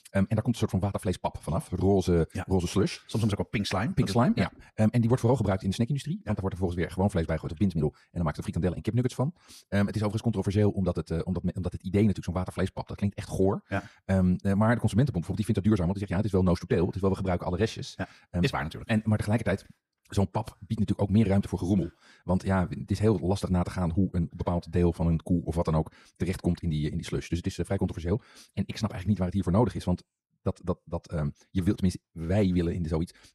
Um, en daar komt een soort van watervleespap vanaf. Een soort ja. roze slush. Soms, soms ook wel pink slime. Pink slime, is... ja. ja. Um, en die wordt vooral gebruikt in de snackindustrie. Ja. Want daar wordt er vervolgens weer gewoon vlees bij gegooid of bindmiddel. En dan maken ze de frikandellen en kipnuggets van. Um, het is overigens controversieel, omdat het, uh, omdat, omdat het idee natuurlijk zo'n watervleespap, dat klinkt echt goor. Ja. Um, uh, maar de consumentenbond, bijvoorbeeld, die vindt dat duurzaam want die zegt ja, het is wel nose-to-tail. het is wel we gebruiken alle restjes. Ja. Um, is waar natuurlijk. En maar tegelijkertijd zo'n pap biedt natuurlijk ook meer ruimte voor geroemel. want ja, het is heel lastig na te gaan hoe een bepaald deel van een koe of wat dan ook terecht komt in, uh, in die slush. Dus het is uh, vrij controversieel. En ik snap eigenlijk niet waar het hiervoor nodig is, want dat dat dat um, je wilt tenminste wij willen in de zoiets